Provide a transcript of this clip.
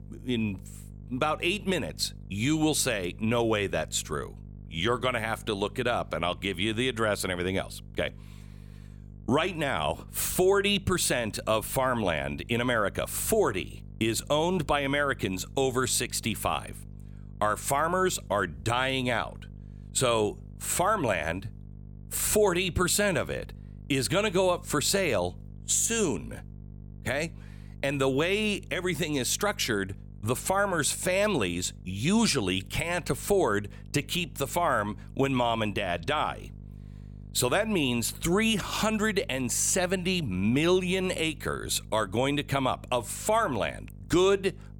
in f- about eight minutes, you will say, No way, that's true you're going to have to look it up and i'll give you the address and everything else okay right now 40% of farmland in america 40 is owned by americans over 65 our farmers are dying out so farmland 40% of it is going to go up for sale soon okay and the way everything is structured the farmers' families usually can't afford to keep the farm when mom and dad die. So that means 370 million acres are going to come up of farmland, good